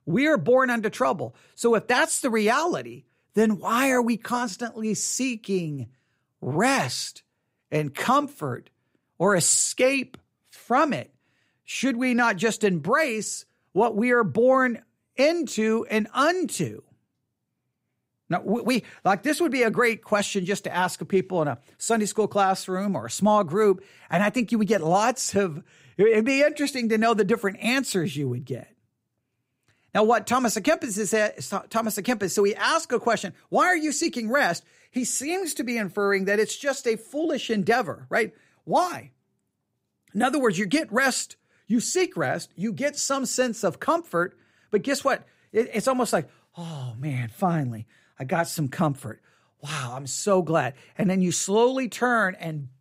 We are born unto trouble. So if that's the reality." Then why are we constantly seeking rest and comfort or escape from it? Should we not just embrace what we are born into and unto? Now we like this would be a great question just to ask people in a Sunday school classroom or a small group, and I think you would get lots of. It'd be interesting to know the different answers you would get. Now what Thomas Akempis is at, Thomas Akempis, so he asks a question: Why are you seeking rest? He seems to be inferring that it's just a foolish endeavor, right? Why? In other words, you get rest, you seek rest, you get some sense of comfort, but guess what? It, it's almost like, oh man, finally I got some comfort. Wow, I'm so glad. And then you slowly turn, and